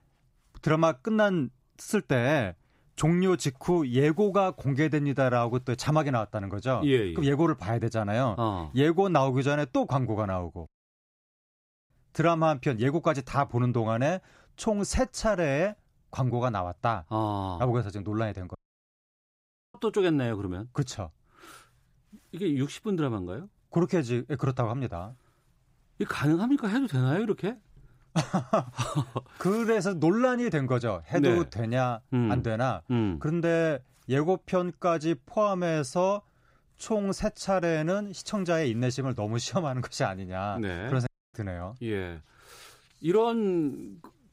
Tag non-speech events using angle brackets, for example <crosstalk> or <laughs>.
드라마 끝났을 때. 종료 직후 예고가 공개됩니다라고 또 자막이 나왔다는 거죠. 예, 예. 그럼 예고를 봐야 되잖아요. 어. 예고 나오기 전에 또 광고가 나오고. 드라마 한편 예고까지 다 보는 동안에 총세 차례 광고가 나왔다라고 아. 해서 지금 논란이 된 겁니다. 따로 또쪼갰네요 그러면? 그렇죠. 이게 60분 드라마인가요? 그렇게 해 네, 그렇다고 합니다. 이게 가능합니까? 해도 되나요 이렇게? <laughs> 그래서 논란이 된 거죠. 해도 네. 되냐, 음. 안 되나. 음. 그런데 예고편까지 포함해서 총세 차례는 시청자의 인내심을 너무 시험하는 것이 아니냐 네. 그런 생각이 드네요. 예. 이런.